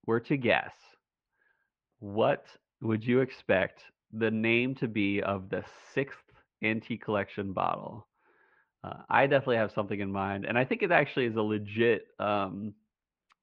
were to guess, what would you expect the name to be of the sixth NT collection bottle? Uh, I definitely have something in mind. And I think it actually is a legit um,